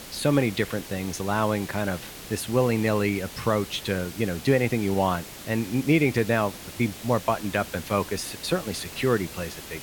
so many different things allowing kind of this willy-nilly approach to you know do anything you want and needing to now be more buttoned up and focused certainly security plays a